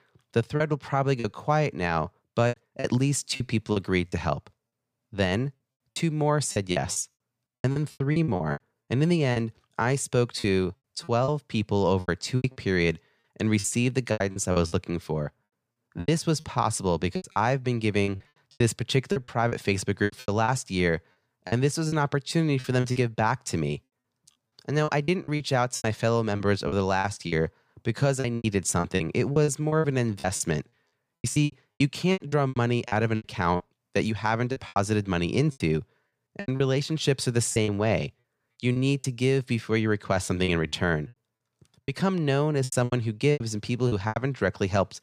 the thread will probably go quiet now but at least two people agreed to help then two more said yes, and then three more. And in the end, I spoke to 12 people over a two week period and received the guidance I was looking for. This was possible because I've been giving to this particular private Facebook group for the last year, and this was an opportunity for them to give back to me. And now I didn't reach out to my fellow members over the last year because I needed something, it was more of an investment. You see, you can't draw money out of an account that you haven't deposited money into and relationships are the same way you need to give before you request something in return become known as someone who gives and people who haven't directly helped